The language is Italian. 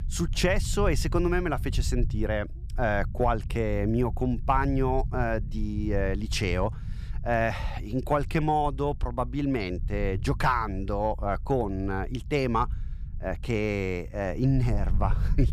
successo e secondo me me la fece sentire eh, qualche mio compagno eh, di eh, liceo eh, in qualche modo, probabilmente giocando eh, con il tema. Che eh, innerva il